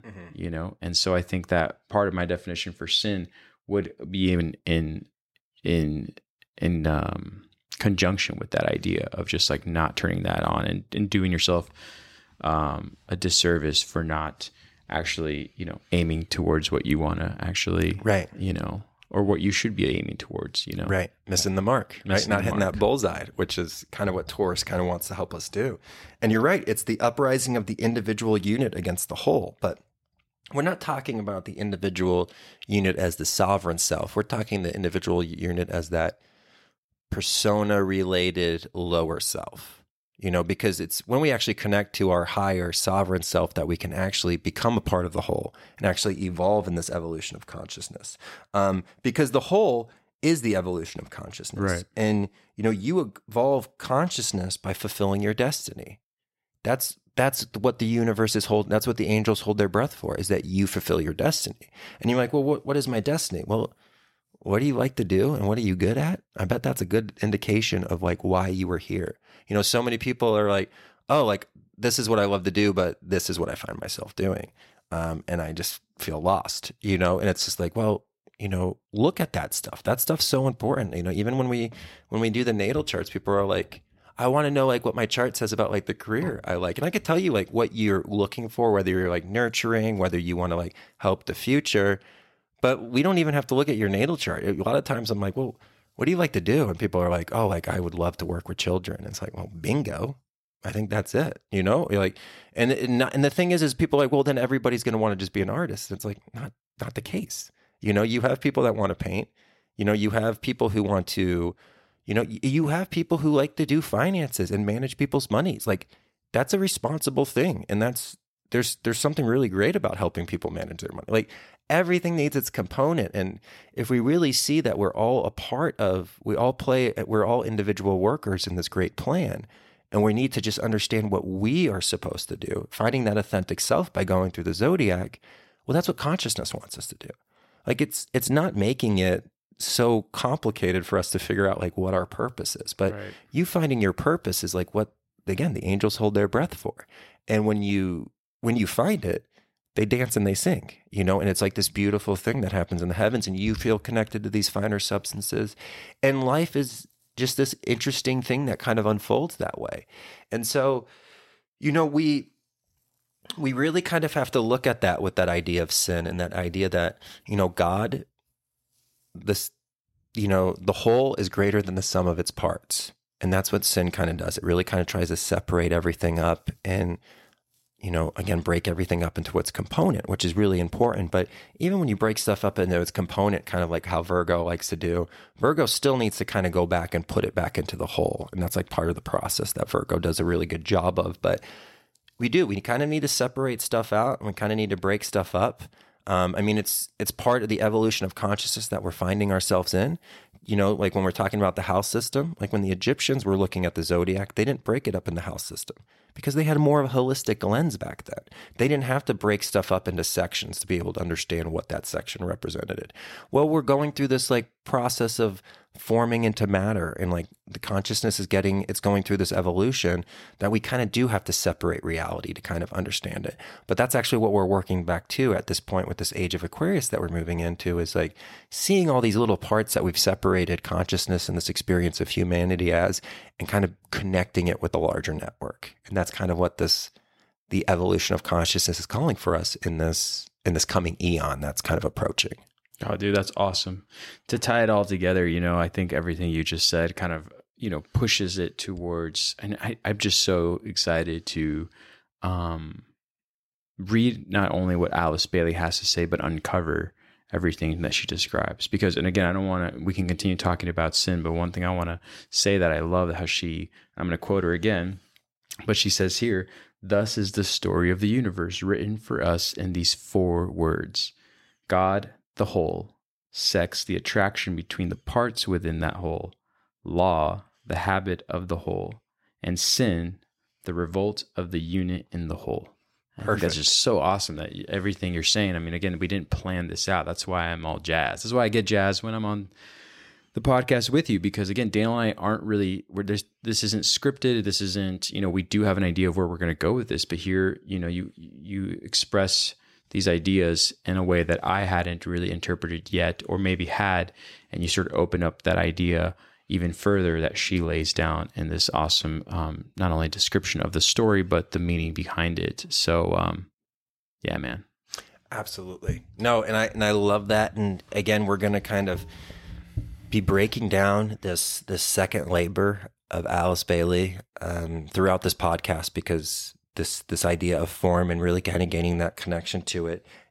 you know? And so I think that part of my definition for sin would be in, in, in, in, um, Conjunction with that idea of just like not turning that on and, and doing yourself um, a disservice for not actually, you know, aiming towards what you want to actually, right. you know, or what you should be aiming towards, you know, right, missing the mark, missing right, not hitting mark. that bullseye, which is kind of what Taurus kind of wants to help us do. And you're right, it's the uprising of the individual unit against the whole, but we're not talking about the individual unit as the sovereign self, we're talking the individual unit as that persona related lower self you know because it's when we actually connect to our higher sovereign self that we can actually become a part of the whole and actually evolve in this evolution of consciousness um, because the whole is the evolution of consciousness right. and you know you evolve consciousness by fulfilling your destiny that's that's what the universe is holding that's what the angels hold their breath for is that you fulfill your destiny and you're like well what, what is my destiny well what do you like to do and what are you good at i bet that's a good indication of like why you were here you know so many people are like oh like this is what i love to do but this is what i find myself doing um, and i just feel lost you know and it's just like well you know look at that stuff that stuff's so important you know even when we when we do the natal charts people are like i want to know like what my chart says about like the career i like and i could tell you like what you're looking for whether you're like nurturing whether you want to like help the future but we don't even have to look at your natal chart. A lot of times, I'm like, "Well, what do you like to do?" And people are like, "Oh, like I would love to work with children." It's like, "Well, bingo, I think that's it." You know, You're like, and and, not, and the thing is, is people are like, "Well, then everybody's going to want to just be an artist." It's like, not not the case. You know, you have people that want to paint. You know, you have people who want to, you know, you have people who like to do finances and manage people's monies. Like, that's a responsible thing, and that's there's there's something really great about helping people manage their money. Like everything needs its component and if we really see that we're all a part of we all play we're all individual workers in this great plan and we need to just understand what we are supposed to do finding that authentic self by going through the zodiac well that's what consciousness wants us to do like it's it's not making it so complicated for us to figure out like what our purpose is but right. you finding your purpose is like what again the angels hold their breath for and when you when you find it they dance and they sing you know and it's like this beautiful thing that happens in the heavens and you feel connected to these finer substances and life is just this interesting thing that kind of unfolds that way and so you know we we really kind of have to look at that with that idea of sin and that idea that you know god this you know the whole is greater than the sum of its parts and that's what sin kind of does it really kind of tries to separate everything up and you know, again, break everything up into its component, which is really important. But even when you break stuff up into its component, kind of like how Virgo likes to do, Virgo still needs to kind of go back and put it back into the whole, and that's like part of the process that Virgo does a really good job of. But we do; we kind of need to separate stuff out, and we kind of need to break stuff up. Um, I mean, it's it's part of the evolution of consciousness that we're finding ourselves in. You know, like when we're talking about the house system, like when the Egyptians were looking at the zodiac, they didn't break it up in the house system because they had more of a holistic lens back then. They didn't have to break stuff up into sections to be able to understand what that section represented. Well, we're going through this like process of forming into matter and like the consciousness is getting it's going through this evolution that we kind of do have to separate reality to kind of understand it but that's actually what we're working back to at this point with this age of aquarius that we're moving into is like seeing all these little parts that we've separated consciousness and this experience of humanity as and kind of connecting it with the larger network and that's kind of what this the evolution of consciousness is calling for us in this in this coming eon that's kind of approaching Oh dude that's awesome. To tie it all together, you know, I think everything you just said kind of, you know, pushes it towards and I am just so excited to um read not only what Alice Bailey has to say but uncover everything that she describes. Because and again, I don't want to we can continue talking about sin, but one thing I want to say that I love how she I'm going to quote her again, but she says here, "Thus is the story of the universe written for us in these four words." God the whole sex the attraction between the parts within that whole law the habit of the whole and sin the revolt of the unit in the whole that is just so awesome that everything you're saying i mean again we didn't plan this out that's why i'm all jazz that's why i get jazz when i'm on the podcast with you because again daniel and i aren't really we're just, this isn't scripted this isn't you know we do have an idea of where we're going to go with this but here you know you you express these ideas in a way that I hadn't really interpreted yet, or maybe had, and you sort of open up that idea even further that she lays down in this awesome um, not only description of the story but the meaning behind it. So, um, yeah, man, absolutely, no, and I and I love that. And again, we're gonna kind of be breaking down this this second labor of Alice Bailey um, throughout this podcast because this this idea of form and really kind of gaining that connection to it